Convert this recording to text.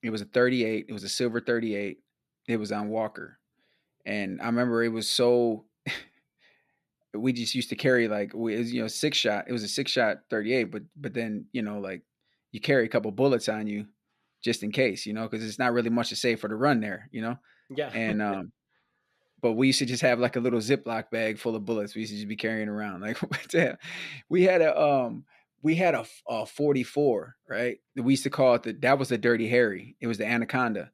it was a 38 it was a silver 38 it was on walker and i remember it was so we just used to carry like we it was, you know six shot it was a six shot 38 but but then you know like you carry a couple bullets on you just in case you know because it's not really much to say for the run there you know yeah and um But we used to just have like a little Ziploc bag full of bullets. We used to just be carrying around. Like, what the hell? we had a um, we had a, a forty four, right? We used to call it the. That was the Dirty Harry. It was the Anaconda,